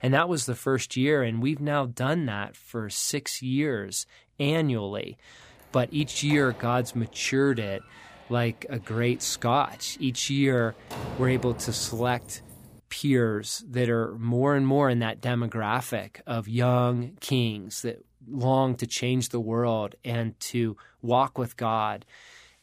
And that was the first year. And we've now done that for six years annually. But each year, God's matured it like a great scotch. Each year, we're able to select peers that are more and more in that demographic of young kings that long to change the world and to walk with God.